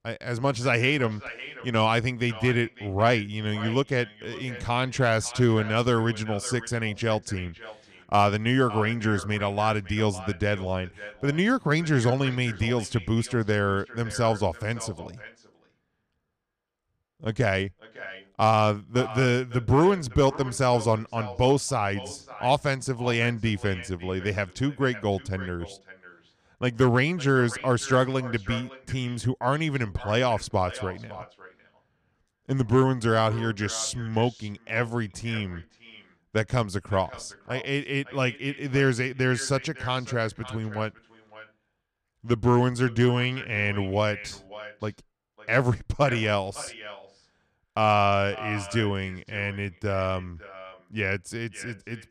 I, as much as I hate them you know I think they did it right you know you look at in contrast to another original six NHL team uh the New York Rangers made a lot of deals at the deadline but the New York Rangers only made deals to booster their themselves offensively okay. Uh the, the the Bruins built themselves on on both sides offensively and defensively. They have two great goaltenders. Like the Rangers are struggling to beat teams who aren't even in playoff spots right now. And the Bruins are out here just smoking every team that comes across. I, it, it, like it it like there's a there's such a contrast between what the Bruins are doing and what like everybody else uh is doing and it um, yeah it's it's it, it's